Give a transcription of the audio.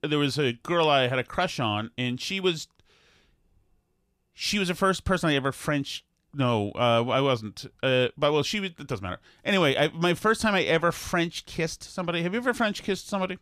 there was a there was a girl I had a crush on, and she was she was the first person i ever French no uh i wasn't uh but well she was it doesn't matter anyway i my first time i ever French kissed somebody have you ever French kissed somebody